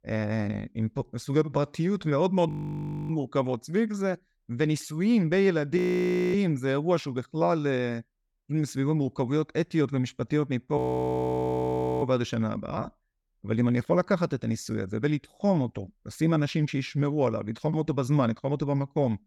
עם סוגי פרטיות מאוד מאוד מורכבות סביב זה, וניסויים בילדים זה אירוע שהוא בכלל מסביבו מורכבויות אתיות ומשפטיות מפה ועד השנה הבאה, אבל אם אני יכול לקחת את הניסוי הזה ולתחום אותו, לשים אנשים שישמרו עליו, לתחום אותו בזמן, לתחום אותו במקום,